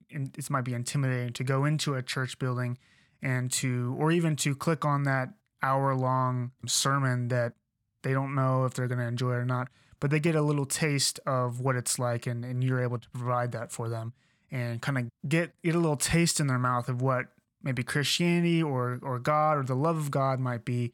it might be intimidating to go into a church building and to, or even to click on that. Hour long sermon that they don't know if they're going to enjoy it or not, but they get a little taste of what it's like, and, and you're able to provide that for them and kind of get, get a little taste in their mouth of what maybe Christianity or, or God or the love of God might be.